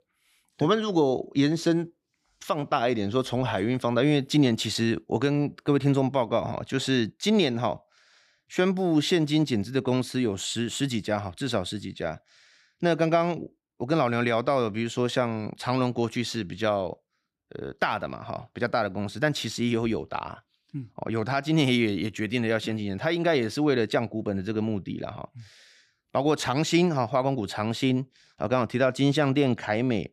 、嗯。我们如果延伸放大一点，说从海运放大，因为今年其实我跟各位听众报告哈，就是今年哈宣布现金减资的公司有十十几家哈，至少十几家。那刚刚。我跟老刘聊到了，比如说像长隆过去是比较呃大的嘛，哈，比较大的公司，但其实也有有达，嗯，哦，有他今天也也也决定了要先进他应该也是为了降股本的这个目的了哈、哦嗯。包括长兴哈化工股长兴啊，刚好提到金项店凯美